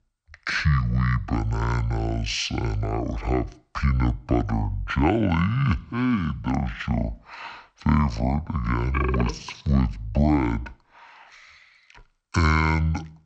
kiwi bananas and i would have peanut butter and jelly hey there's your favorite again yes. with with bread and